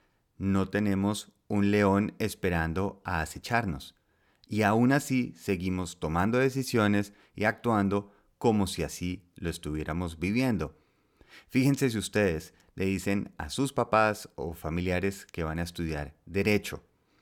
No tenemos un león esperando a acecharnos. Y aún así seguimos tomando decisiones y actuando como si así lo estuviéramos viviendo. Fíjense si ustedes le dicen a sus papás o familiares que van a estudiar derecho.